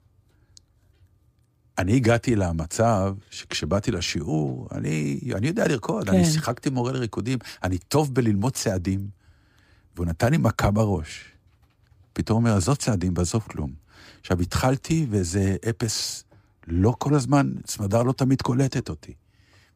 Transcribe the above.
אני הגעתי למצב שכשבאתי לשיעור, אני יודע לרקוד, אני שיחקתי מורה לריקודים, אני טוב בללמוד צעדים. והוא נתן לי מכה בראש. פתאום הוא אומר, עזוב צעדים, ועזוב כלום. עכשיו התחלתי, וזה אפס לא כל הזמן, צמדה לא תמיד קולטת אותי.